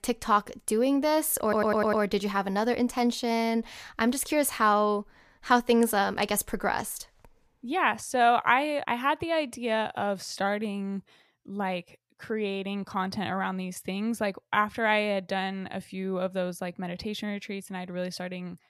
TikTok doing this or did you have another intention? I'm just curious how how things um I guess progressed. Yeah, so I I had the idea of starting like creating content around these things like after i had done a few of those like meditation retreats and i'd really starting